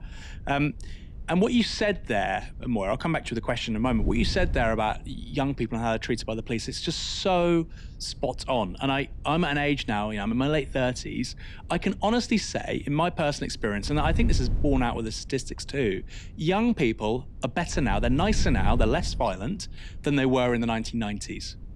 Um, and what you said there, Moira, I'll come back to the question in a moment. What you said there about young people and how they're treated by the police—it's just so spot on. And i am at an age now. You know, I'm in my late thirties. I can honestly say, in my personal experience, and I think this is borne out with the statistics too, young people are better now. They're nicer now. They're less violent than they were in the 1990s.